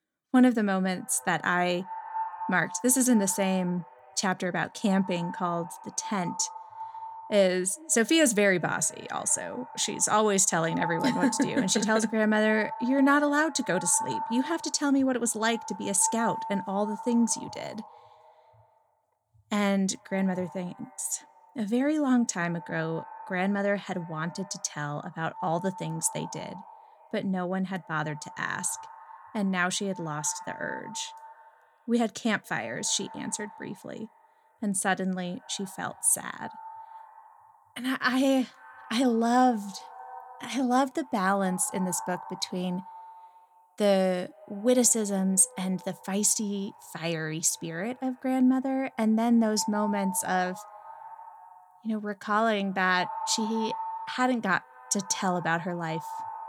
one of the moments that I marked this is in the same chapter about camping called the tent. Is Sophia's very bossy? Also, she's always telling everyone what to do, and she tells grandmother, "You're not allowed to go to sleep. You have to tell me what it was like to be a scout and all the things you did." And grandmother thinks. A very long time ago, grandmother had wanted to tell about all the things they did, but no one had bothered to ask, and now she had lost the urge. We had campfires, she answered briefly, and suddenly she felt sad. And I I loved I loved the balance in this book between the witticisms and the feisty, fiery spirit of grandmother, and then those moments of you know recalling that she hadn't got to tell about her life